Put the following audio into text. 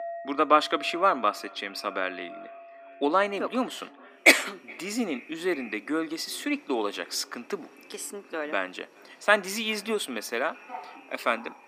Burada başka bir şey var mı bahsedeceğim haberle ilgili. Olay ne Yok. biliyor musun? Dizinin üzerinde gölgesi sürekli olacak sıkıntı bu. Kesinlikle öyle. Bence. Sen dizi izliyorsun mesela. Efendim,